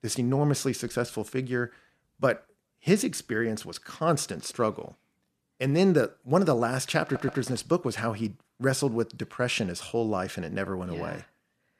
this enormously successful figure. But, his experience was constant struggle. And then the, one of the last chapters in this book was how he wrestled with depression his whole life and it never went yeah. away.